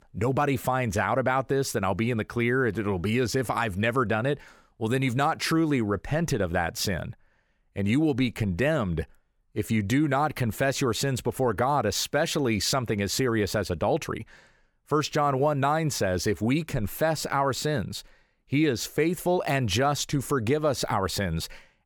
nobody finds out about this, then I'll be in the clear. It'll be as if I've never done it. Well, then you've not truly repented of that sin. And you will be condemned if you do not confess your sins before God, especially something as serious as adultery. 1 John 1 9 says, If we confess our sins, He is faithful and just to forgive us our sins